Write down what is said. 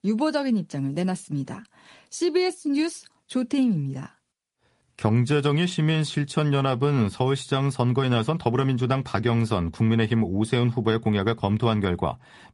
유보적인 입장을 내놨습니다. CBS 뉴스 조태임입니다. 경제정의 시민실천연합은 서울시장 선거에 나선 더불어민주당 박영선, 국민의힘 오세훈 후보의 공약을 검토한 결과